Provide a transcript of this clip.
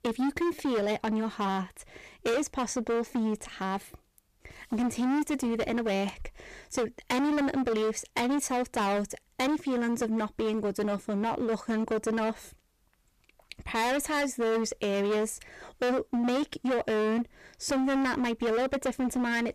if you can feel it on your heart, it is possible for you to have and continue to do the inner work. So any limiting beliefs, any self doubt, any feelings of not being good enough or not looking good enough, prioritize those areas or make your own something that might be a little bit different to mine,